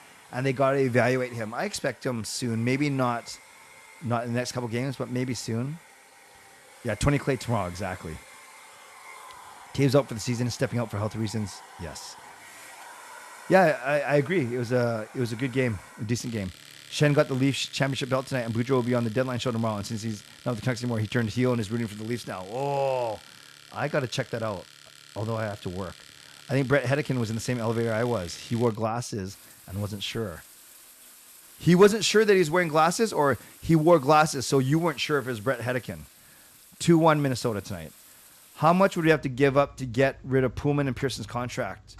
and they got to evaluate him. I expect him soon. Maybe not. Not in the next couple games, but maybe soon. Yeah, 20 Clay tomorrow. Exactly. Taves out for the season and stepping out for health reasons. Yes. Yeah, I, I agree. It was, a, it was a good game, a decent game. Shen got the Leafs championship belt tonight, and Boudreaux will be on the deadline show tomorrow. And since he's not with the Canucks anymore, he turned heel and is rooting for the Leafs now. Oh, I got to check that out. Although I have to work. I think Brett Hedekin was in the same elevator I was, he wore glasses and wasn't sure. He wasn't sure that he's wearing glasses, or he wore glasses, so you weren't sure if it was Brett Hedekin. 2 1 Minnesota tonight. How much would you have to give up to get rid of Pullman and Pearson's contract?